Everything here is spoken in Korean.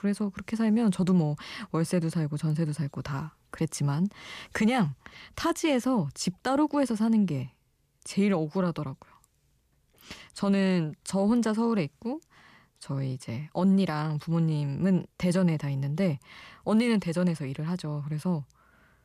그렇게 살면 저도 뭐 월세도 살고 전세도 살고 다 그랬지만 그냥 타지에서 집 따로 구해서 사는 게 제일 억울하더라고요. 저는 저 혼자 서울에 있고 저희 이제 언니랑 부모님은 대전에 다 있는데 언니는 대전에서 일을 하죠 그래서